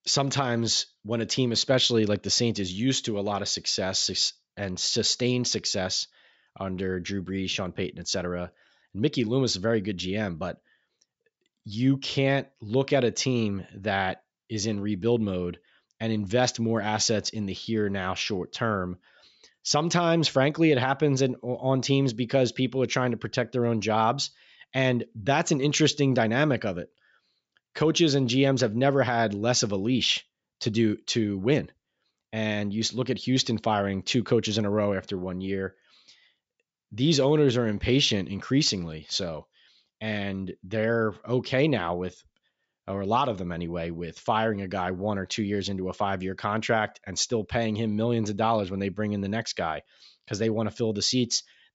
sometimes when a team especially like the saints is used to a lot of success and sustained success under drew brees sean payton etc and Mickey Loomis is a very good GM, but you can't look at a team that is in rebuild mode and invest more assets in the here now short term. Sometimes, frankly, it happens in, on teams because people are trying to protect their own jobs, and that's an interesting dynamic of it. Coaches and GMs have never had less of a leash to do to win, and you look at Houston firing two coaches in a row after one year. These owners are impatient, increasingly so, and they're okay now with, or a lot of them anyway, with firing a guy one or two years into a five-year contract and still paying him millions of dollars when they bring in the next guy because they want to fill the seats,